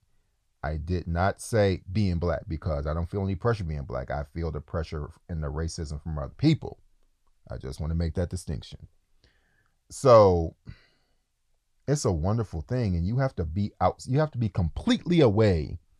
I did not say being black because I don't feel any pressure being black. I feel the pressure and the racism from other people. I just want to make that distinction. So. It's a wonderful thing, and you have to be out. You have to be completely away